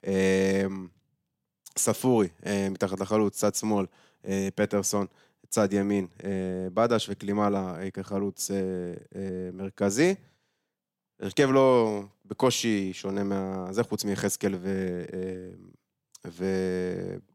ספורי, מתחת לחלוץ, צד שמאל, פטרסון. צד ימין, eh, בדש וקלימאלה eh, כחלוץ eh, eh, מרכזי. הרכב לא בקושי שונה מה... זה חוץ מיחזקאל ו... Eh, ו...